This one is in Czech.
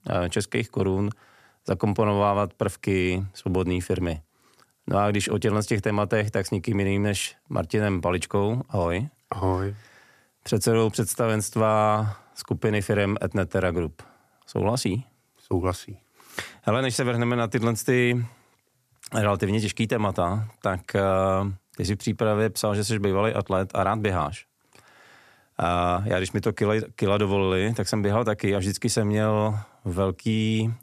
uh, českých korun, zakomponovávat prvky svobodné firmy. No a když o těchto těch tématech, tak s nikým jiným než Martinem Paličkou. Ahoj. Ahoj. Předsedou představenstva skupiny firm Etnetera Group. Souhlasí? Souhlasí. Ale než se vrhneme na tyhle relativně těžký témata, tak uh, ty jsi v přípravě psal, že jsi bývalý atlet a rád běháš. A uh, Já, když mi to kila, kila dovolili, tak jsem běhal taky a vždycky jsem měl velký